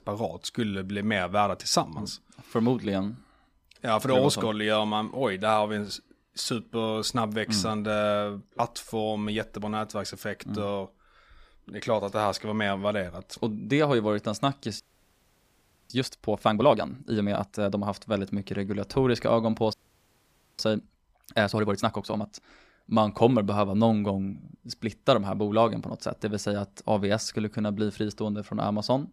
skulle bli mer värda tillsammans. Mm. Förmodligen. Ja, för då åskådliggör man, oj där har vi en supersnabbväxande mm. plattform med jättebra nätverkseffekter. Mm. Det är klart att det här ska vara mer än vad det är. Och det har ju varit en snackis just på fangbolagen. I och med att de har haft väldigt mycket regulatoriska ögon på sig. Så har det varit snack också om att man kommer behöva någon gång splitta de här bolagen på något sätt. Det vill säga att AVS skulle kunna bli fristående från Amazon.